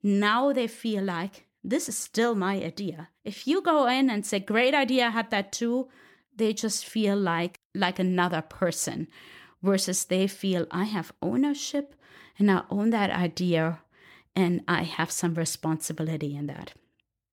Now they feel like this is still my idea. If you go in and say, Great idea, I had that too, they just feel like like another person. Versus they feel I have ownership and I own that idea and I have some responsibility in that.